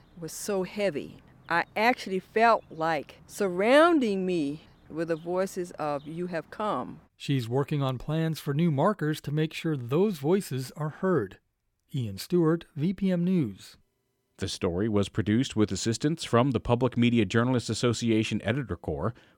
was so heavy i actually felt like surrounding me were the voices of you have come. she's working on plans for new markers to make sure those voices are heard ian stewart v p m news the story was produced with assistance from the public media journalists association editor corps